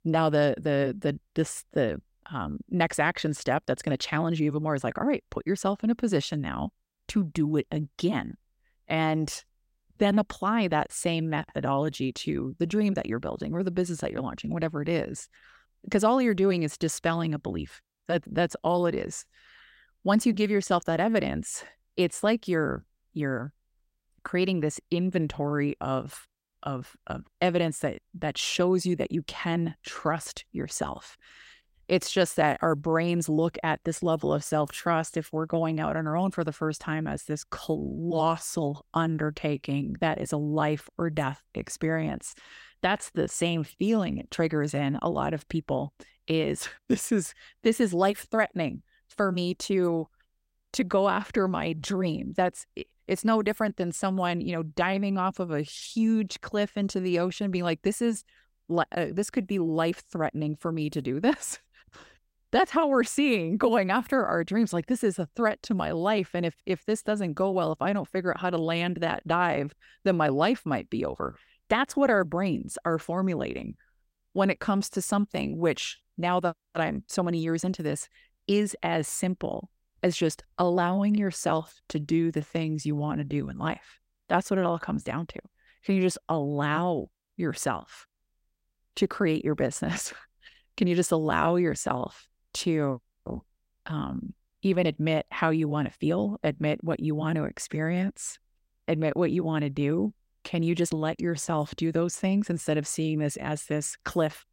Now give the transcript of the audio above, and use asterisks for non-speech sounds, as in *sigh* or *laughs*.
Now, the the the this the um, next action step that's going to challenge you even more is like, all right, put yourself in a position now to do it again, and. Then apply that same methodology to the dream that you're building or the business that you're launching, whatever it is. Because all you're doing is dispelling a belief. That, that's all it is. Once you give yourself that evidence, it's like you're you're creating this inventory of, of, of evidence that that shows you that you can trust yourself it's just that our brains look at this level of self trust if we're going out on our own for the first time as this colossal undertaking that is a life or death experience that's the same feeling it triggers in a lot of people is this is this is life threatening for me to to go after my dream that's it's no different than someone you know diving off of a huge cliff into the ocean being like this is this could be life threatening for me to do this that's how we're seeing going after our dreams. Like, this is a threat to my life. And if, if this doesn't go well, if I don't figure out how to land that dive, then my life might be over. That's what our brains are formulating when it comes to something, which now that I'm so many years into this, is as simple as just allowing yourself to do the things you want to do in life. That's what it all comes down to. Can you just allow yourself to create your business? *laughs* Can you just allow yourself? To um, even admit how you want to feel, admit what you want to experience, admit what you want to do—can you just let yourself do those things instead of seeing this as this cliff,